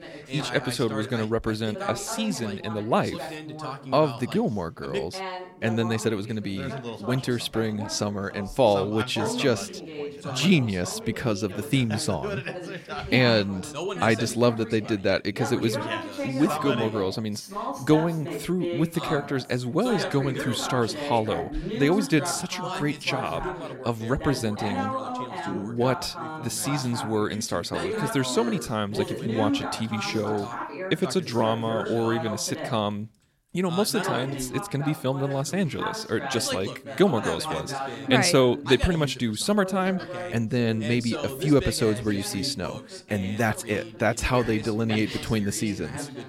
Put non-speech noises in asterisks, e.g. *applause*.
each episode was going to represent a season in the life of the Gilmore girls. And then they said it was going to be winter, spring, summer, and fall, which is just genius because of the theme song. And I just love that they did that because it was with Go More Girls. I mean, going through with the characters as well as going through Stars Hollow, they always did such a great job of representing what the seasons were in Stars Hollow. Because there's so many times, like, if you watch a TV show, if it's a drama or even a sitcom. You know, most of the time it's it's going to be filmed in Los Angeles or just like Gilmore Girls was. And right. so they pretty much do summertime and then maybe a few episodes where you see snow and that's it. That's how they delineate *laughs* between the seasons.